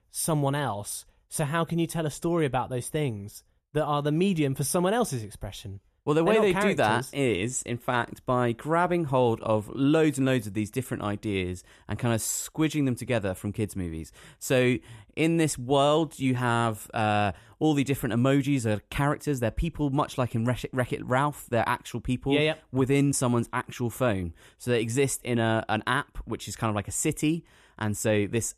someone else. So how can you tell a story about those things that are the medium for someone else's expression? well, the they way they characters. do that is, in fact, by grabbing hold of loads and loads of these different ideas and kind of squidging them together from kids' movies. so in this world, you have uh, all the different emojis are characters, they're people, much like in Wreck-It ralph, they're actual people yeah, yeah. within someone's actual phone. so they exist in a, an app, which is kind of like a city. and so this